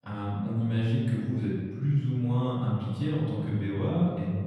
Euh, on imagine que vous, vous êtes plus ou moins impliqué en tant que BOA et